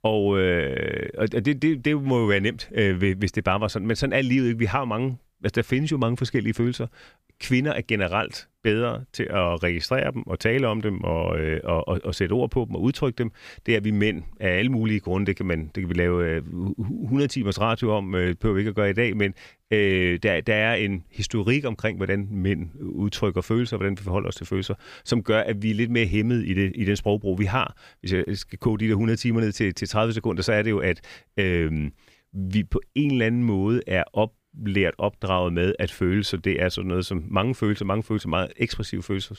og øh, og det, det, det må jo være nemt, øh, hvis det bare var sådan. Men sådan er livet ikke. Vi har mange, altså, der findes jo mange forskellige følelser, Kvinder er generelt bedre til at registrere dem og tale om dem og, og, og, og sætte ord på dem og udtrykke dem. Det er, vi mænd af alle mulige grunde, det kan man det kan vi lave 100 timers radio om, det behøver vi ikke at gøre i dag, men øh, der, der er en historik omkring, hvordan mænd udtrykker følelser, og hvordan vi forholder os til følelser, som gør, at vi er lidt mere hæmmet i, det, i den sprogbrug, vi har. Hvis jeg skal kode de der 100 timer ned til, til 30 sekunder, så er det jo, at øh, vi på en eller anden måde er op lært opdraget med, at følelser det er så noget som mange følelser, mange følelser meget ekspressive følelser,